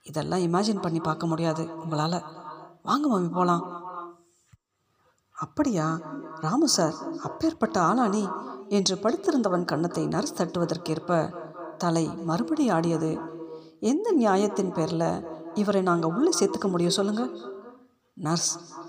இதெல்லாம் இமேஜின் பண்ணி பார்க்க முடியாது உங்களால் வாங்க மாமி போகலாம் அப்படியா ராமு சார் அப்பேற்பட்ட ஆளானி என்று படுத்திருந்தவன் கன்னத்தை நர்ஸ் தட்டுவதற்கேற்ப தலை மறுபடி ஆடியது எந்த நியாயத்தின் பேரில் இவரை நாங்கள் உள்ளே சேர்த்துக்க முடியும் சொல்லுங்க நர்ஸ்